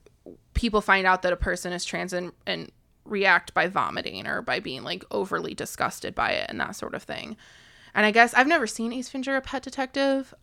people find out that a person is trans and, and react by vomiting or by being like overly disgusted by it and that sort of thing and i guess i've never seen ace Finger a pet detective